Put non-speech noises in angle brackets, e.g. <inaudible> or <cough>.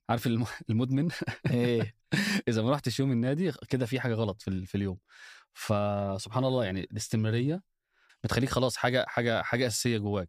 المدمن ايه <applause> <applause> <applause> اذا ما رحتش يوم النادي كده في حاجه غلط في اليوم فسبحان الله يعني الاستمراريه بتخليك خلاص حاجه حاجه حاجه اساسيه